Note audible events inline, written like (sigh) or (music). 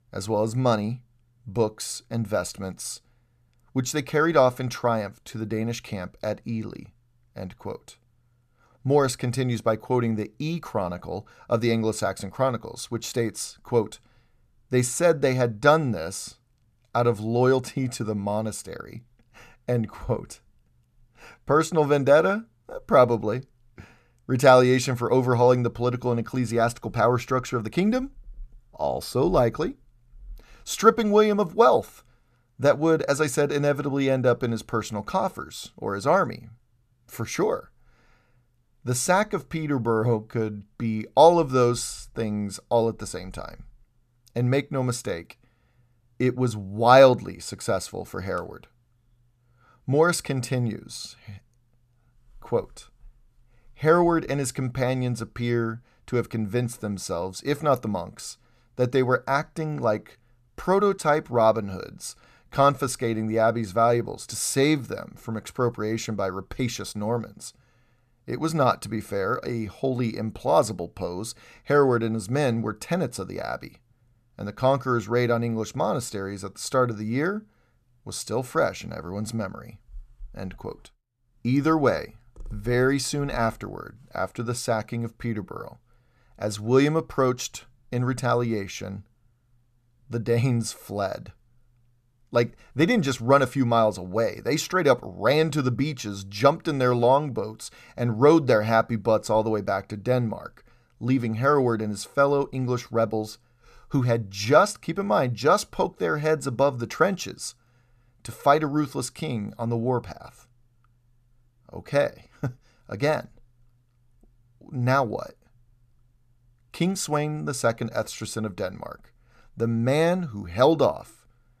As well as money, books, and vestments, which they carried off in triumph to the Danish camp at Ely. End quote. Morris continues by quoting the E Chronicle of the Anglo Saxon Chronicles, which states, quote, They said they had done this out of loyalty to the monastery. End quote. Personal vendetta? Probably. Retaliation for overhauling the political and ecclesiastical power structure of the kingdom? Also likely. Stripping William of wealth that would, as I said, inevitably end up in his personal coffers or his army, for sure. The sack of Peterborough could be all of those things all at the same time. And make no mistake, it was wildly successful for Hereward. Morris continues Hereward and his companions appear to have convinced themselves, if not the monks, that they were acting like prototype Robin Hoods, confiscating the abbey's valuables to save them from expropriation by rapacious Normans. It was not, to be fair, a wholly implausible pose, Hereward and his men were tenants of the abbey, and the conqueror's raid on English monasteries at the start of the year was still fresh in everyone's memory. End quote: "Either way, very soon afterward, after the sacking of Peterborough, as William approached in retaliation, the Danes fled. Like, they didn't just run a few miles away. They straight up ran to the beaches, jumped in their longboats, and rowed their happy butts all the way back to Denmark, leaving Hereward and his fellow English rebels, who had just, keep in mind, just poked their heads above the trenches to fight a ruthless king on the warpath. Okay, (laughs) again. Now what? King Swain II Estresen of Denmark. The man who held off,